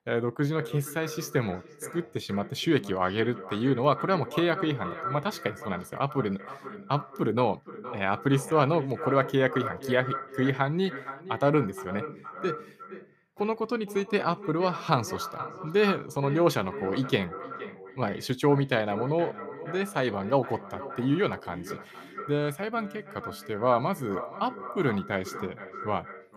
独自の決済システムを作ってしまって収益を上げるっていうのは、これはもう契約違反だと。まあ確かにそうなんですよ。Apple のアップリストアのもうこれは契約違反、契約違反に。当たるんで、すよねでこのことについてアップルは反訴した。で、その両者のこう意見、まあ、主張みたいなもので裁判が起こったっていうような感じ。で、裁判結果としては、まずアップルに対しては